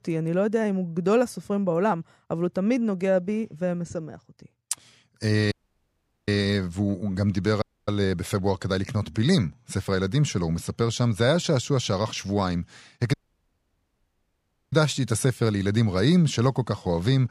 אני לא יודע אם הוא גדול הסופרים בעולם, אבל הוא תמיד נוגע בי ומשמח אותי. Uh, והוא גם דיבר על uh, בפברואר כדאי לקנות פילים, ספר הילדים שלו, הוא מספר שם, זה היה שעשוע שערך שבועיים. הקדשתי את הספר לילדים רעים, שלא כל כך אוהבים,